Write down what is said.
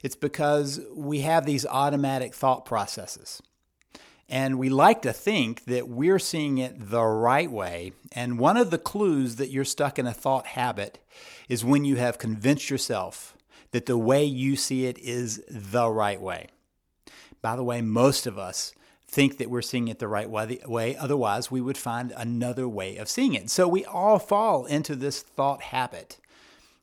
it's because we have these automatic thought processes. And we like to think that we're seeing it the right way. And one of the clues that you're stuck in a thought habit is when you have convinced yourself that the way you see it is the right way. By the way, most of us. Think that we're seeing it the right way, otherwise, we would find another way of seeing it. So, we all fall into this thought habit.